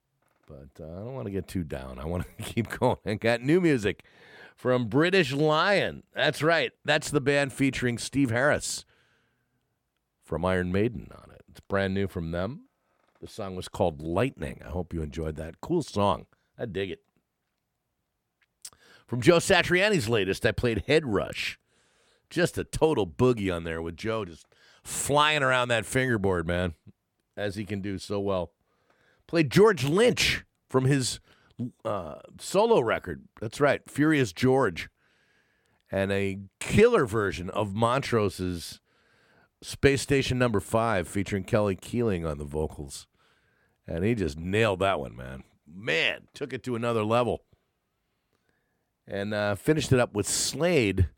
But uh, I don't want to get too down. I want to keep going. I got new music from British Lion. That's right. That's the band featuring Steve Harris from Iron Maiden on it. It's brand new from them. The song was called Lightning. I hope you enjoyed that. Cool song. I dig it. From Joe Satriani's latest, I played Head Rush. Just a total boogie on there with Joe just flying around that fingerboard, man, as he can do so well. Played George Lynch from his uh, solo record. That's right, Furious George. And a killer version of Montrose's Space Station Number no. 5 featuring Kelly Keeling on the vocals. And he just nailed that one, man. Man, took it to another level. And uh, finished it up with Slade